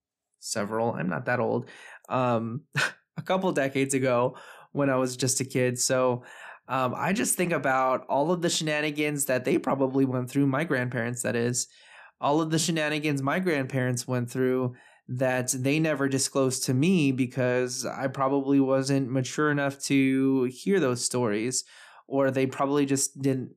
Several. I'm not that old. Um, a couple decades ago when I was just a kid. So um, I just think about all of the shenanigans that they probably went through, my grandparents, that is, all of the shenanigans my grandparents went through that they never disclosed to me because I probably wasn't mature enough to hear those stories, or they probably just didn't